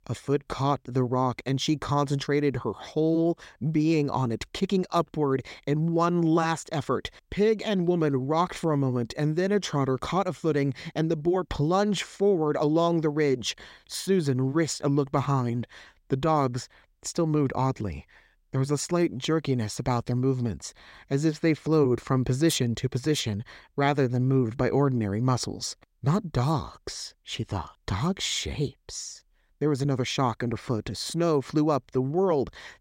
A foot caught the rock, and she concentrated her whole being on it, kicking upward in one last effort. Pig and woman rocked for a moment, and then a trotter caught a footing, and the boar plunged forward along the ridge. Susan risked a look behind. The dogs still moved oddly. There was a slight jerkiness about their movements, as if they flowed from position to position rather than moved by ordinary muscles. Not dogs, she thought. Dog shapes. There was another shock underfoot. A snow flew up. The world